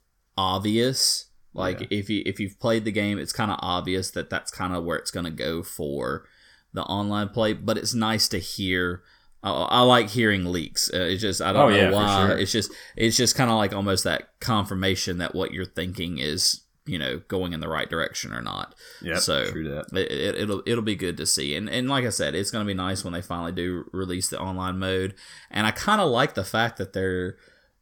obvious like yeah. if you if you've played the game it's kind of obvious that that's kind of where it's going to go for the online play but it's nice to hear i, I like hearing leaks uh, it's just i don't oh, know yeah, why for sure. it's just it's just kind of like almost that confirmation that what you're thinking is you know, going in the right direction or not. Yeah, So it, it, it'll it'll be good to see. And, and like I said, it's going to be nice when they finally do release the online mode. And I kind of like the fact that they're